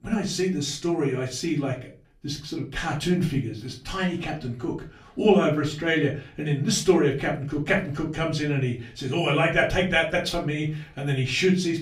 When I see this story, I see like this sort of cartoon figures, this tiny Captain Cook, all over Australia. And in this story of Captain Cook, Captain Cook comes in and he says, Oh, I like that, take that, that's for me. And then he shoots